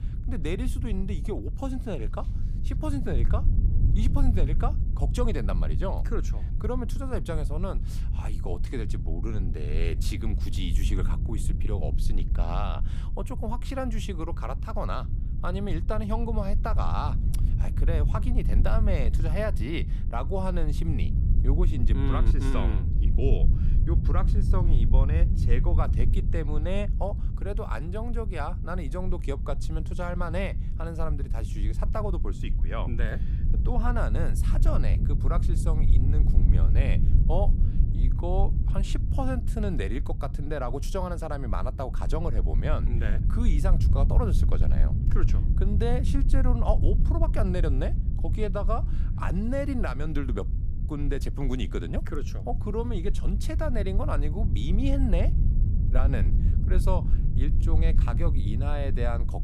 근데 내릴 수도 있는데 이게 5% 내릴까? 10% 내릴까? 20% 내릴까? 걱정이 된단 말이죠. 그렇죠. 그러면 투자자 입장에서는 아, 이거 어떻게 될지 모르는데 지금 굳이 이 주식을 갖고 있을 필요가 없으니까 어 조금 확실한 주식으로 갈아타거나 아니면 일단은 현금화 했다가 그래 확인이 된 다음에 투자해야지 라고 하는 심리. 요것이 이제 음, 불확실성이고 음. 요 불확실성이 이번에 제거가 됐기 때문에 어, 그래도 안정적이야. 나는 이 정도 기업 가치면 투자할 만해 하는 사람들이 다시 주식을 샀다고도 볼수 있고요. 네. 또 하나는 사전에 그 불확실성이 있는 국면에 어, 이거 한 10%는 내릴 것 같은데 라고 추정하는 사람이 많았다고 가정을 해보면 그 이상 주가가 떨어졌을 거잖아요. 그렇죠. 근데 실제로는 어, 5% 밖에 안 내렸네? 거기에다가 음. 안 내린 라면들도 몇 군데 제품군이 있거든요. 그렇죠. 어 그러면 이게 전체 다 내린 건 아니고 미미했네라는 그래서 일종의 가격 인하에 대한